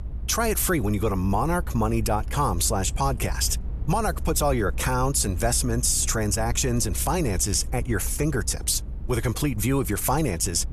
Try it free when you go to monarchmoney.com/podcast. Monarch puts all your accounts, investments, transactions, and finances at your fingertips with a complete view of your finances